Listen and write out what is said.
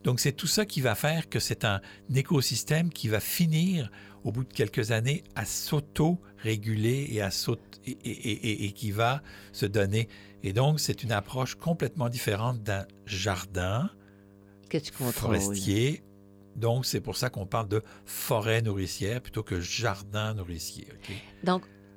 Donc, c'est tout ça qui va faire que c'est un écosystème qui va finir. Au bout de quelques années, à s'auto-réguler et à saut- et, et, et, et qui va se donner. Et donc, c'est une approche complètement différente d'un jardin que tu forestier. Trop, oui. Donc, c'est pour ça qu'on parle de forêt nourricière plutôt que jardin nourricier. Okay? Donc,